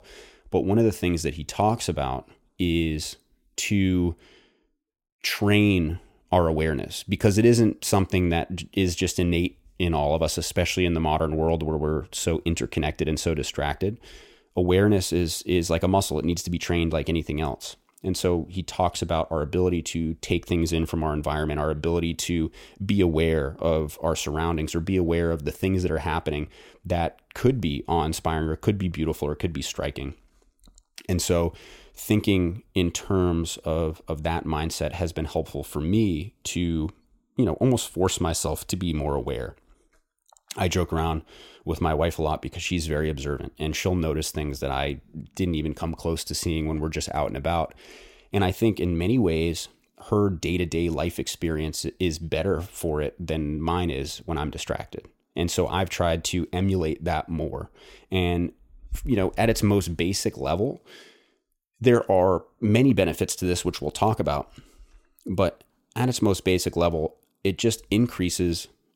But one of the things that he talks about is to train our awareness because it isn't something that is just innate in all of us especially in the modern world where we're so interconnected and so distracted awareness is is like a muscle it needs to be trained like anything else and so he talks about our ability to take things in from our environment our ability to be aware of our surroundings or be aware of the things that are happening that could be awe inspiring or could be beautiful or could be striking and so thinking in terms of of that mindset has been helpful for me to you know almost force myself to be more aware. I joke around with my wife a lot because she's very observant and she'll notice things that I didn't even come close to seeing when we're just out and about. And I think in many ways her day-to-day life experience is better for it than mine is when I'm distracted. And so I've tried to emulate that more and you know at its most basic level There are many benefits to this, which we'll talk about, but at its most basic level, it just increases